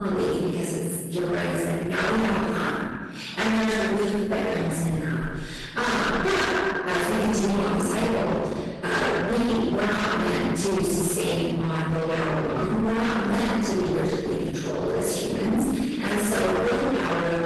relief because it's your brain is like, now we have a plan. And there's relief that comes in that. Uh, but as we continue on the cycle, uh, we were not meant to sustain on willpower alone. We're not meant to be rigidly controlled as humans. And so willpower